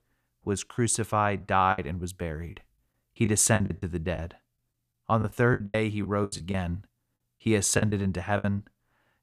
was crucified, died, and was buried. He descended to the dead. On the third day, he rose again. He ascended into heaven